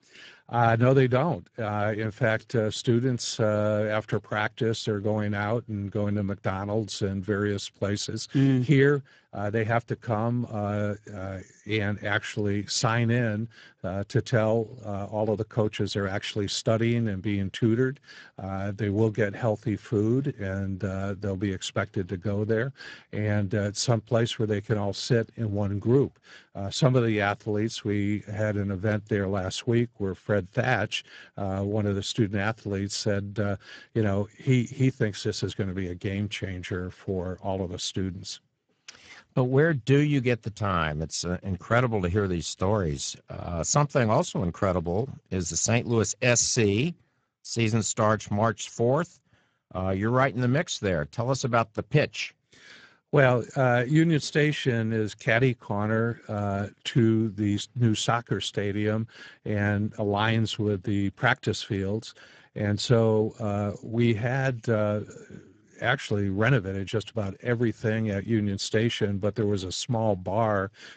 Uh, no, they don't. Uh, in fact, uh, students uh, after practice are going out and going to mcdonald's and various places. Mm. here, uh, they have to come uh, uh, and actually sign in uh, to tell uh, all of the coaches they're actually studying and being tutored. Uh, they will get healthy food and uh, they'll be expected to go there and uh, some place where they can all sit in one group. Uh, some of the athletes, we had an event there last week where fred, Thatch, uh, one of the student athletes, said, uh, "You know, he he thinks this is going to be a game changer for all of the students." But where do you get the time? It's uh, incredible to hear these stories. Uh, something also incredible is the St. Louis SC season starts March fourth. Uh, you're right in the mix there. Tell us about the pitch. Well, uh, Union Station is catty corner uh, to the new soccer stadium and aligns with the practice fields, and so uh, we had uh, actually renovated just about everything at Union Station. But there was a small bar; it